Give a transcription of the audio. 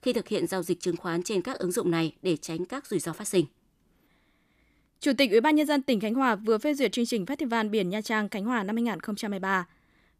khi thực hiện giao dịch chứng khoán trên các ứng dụng này để tránh các rủi ro phát sinh. Chủ tịch Ủy ban nhân dân tỉnh Khánh Hòa vừa phê duyệt chương trình Festival biển Nha Trang Khánh Hòa năm 2023.